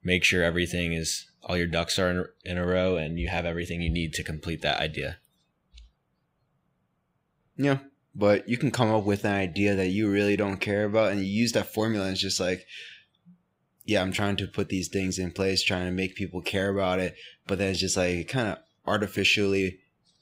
make sure everything is all your ducks are in a row and you have everything you need to complete that idea yeah but you can come up with an idea that you really don't care about and you use that formula and it's just like yeah i'm trying to put these things in place trying to make people care about it but then it's just like kind of artificially